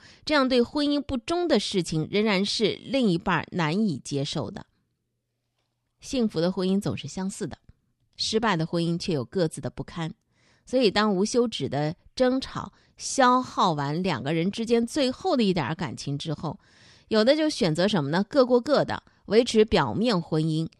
，这样对婚姻不忠的事情仍然是另一半难以接受的。幸福的婚姻总是相似的，失败的婚姻却有各自的不堪。所以，当无休止的争吵消耗完两个人之间最后的一点感情之后，有的就选择什么呢？各过各的，维持表面婚姻